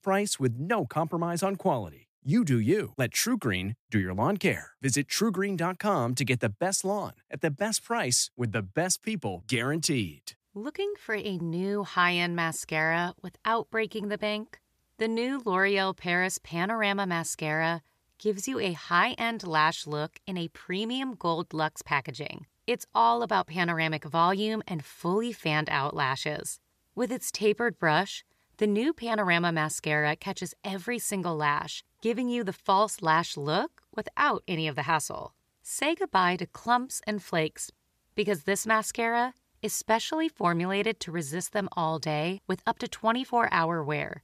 price with no compromise on quality. You do you. Let TrueGreen do your lawn care. Visit truegreen.com to get the best lawn at the best price with the best people guaranteed. Looking for a new high end mascara without breaking the bank? The new L'Oreal Paris Panorama Mascara gives you a high end lash look in a premium gold luxe packaging. It's all about panoramic volume and fully fanned out lashes. With its tapered brush, the new Panorama Mascara catches every single lash. Giving you the false lash look without any of the hassle. Say goodbye to clumps and flakes because this mascara is specially formulated to resist them all day with up to 24 hour wear.